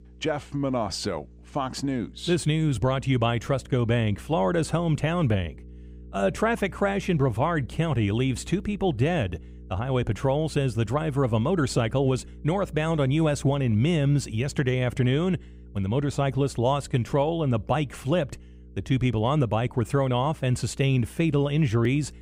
Jeff Manasso, Fox News. This news brought to you by Trustco Bank, Florida's hometown bank. A traffic crash in Brevard County leaves two people dead. The Highway Patrol says the driver of a motorcycle was northbound on US 1 in Mims yesterday afternoon when the motorcyclist lost control and the bike flipped. The two people on the bike were thrown off and sustained fatal injuries.